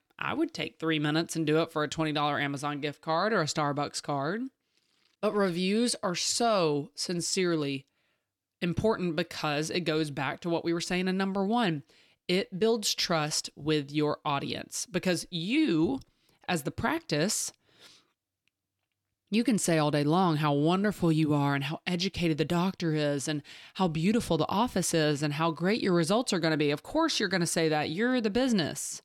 I would take three minutes and do it for a $20 Amazon gift card or a Starbucks card. But reviews are so sincerely important because it goes back to what we were saying in number one, it builds trust with your audience because you, as the practice, you can say all day long how wonderful you are and how educated the doctor is and how beautiful the office is and how great your results are going to be. Of course, you're going to say that. You're the business.